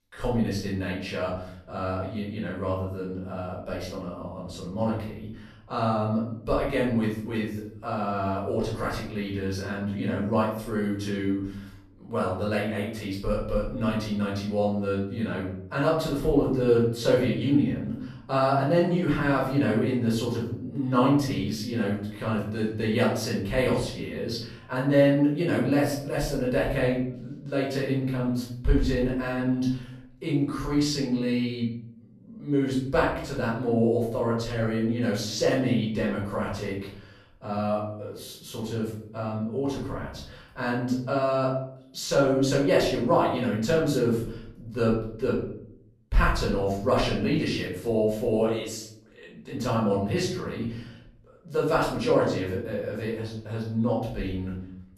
communist in nature uh, you, you know rather than uh, based on a on a sort of monarchy um, but again with with uh, autocratic leaders and you know right through to well the late 80s but but 1991 the you know and up to the fall of the soviet union uh and then you have you know in the sort of 90s you know kind of the the yeltsin chaos years and then you know less less than a decade later in comes putin and increasingly moves back to that more authoritarian you know semi democratic uh sort of um autocrat and uh so, so yes, you're right. You know, in terms of the the pattern of Russian leadership for, for its entire modern history, the vast majority of, of it has has not been